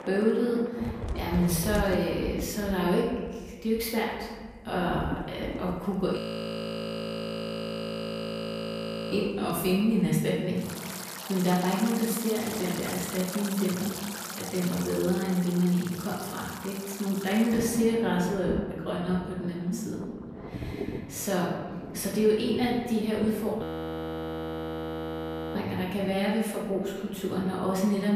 så, så er der jo ikke, det er jo ikke svært at, at kunne gå ind og finde en erstatning. Men der er bare ikke nogen, der siger, at den der erstatning. Den, at den var bedre end det, man egentlig kom fra. Ikke? Der er ikke nogen, der siger, at græsset er grønnere på den anden side. Mm. Så, så det er jo en af de her udfordringer, der kan være ved forbrugskulturen, og også netop